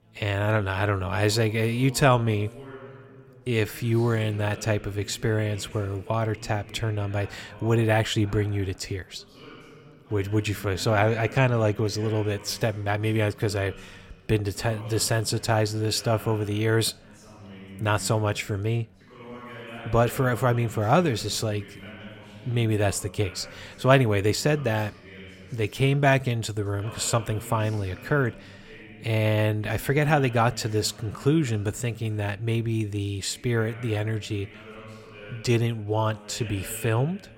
and i don't know i don't know i was like you tell me if you were in that type of experience where a water tap turned on by would it actually bring you to tears would, would you feel so i, I kind of like was a little bit stepping back maybe because i've been det- desensitized to this stuff over the years not so much for me but for, for i mean for others it's like Maybe that's the case. So anyway, they said that. They came back into the room because something finally occurred. And I forget how they got to this conclusion, but thinking that maybe the spirit, the energy, didn't want to be filmed.